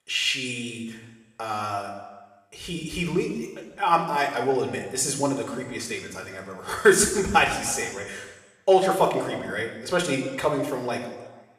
she uh he he, le- I'm, I I will admit this is one of the creepiest statements I think I've ever heard somebody say. Right, ultra fucking creepy. Right, especially coming from like